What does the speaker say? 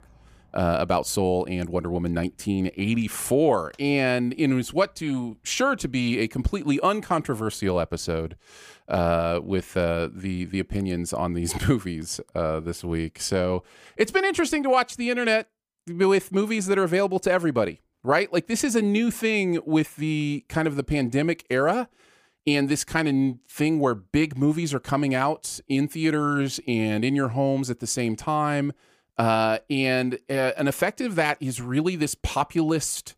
Uh, about Soul and Wonder Woman, nineteen eighty four, and it was what to sure to be a completely uncontroversial episode uh, with uh, the the opinions on these movies uh, this week. So it's been interesting to watch the internet with movies that are available to everybody, right? Like this is a new thing with the kind of the pandemic era, and this kind of thing where big movies are coming out in theaters and in your homes at the same time. Uh, and uh, an effect of that is really this populist